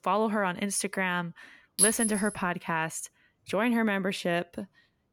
follow her on instagram listen to her podcast join her membership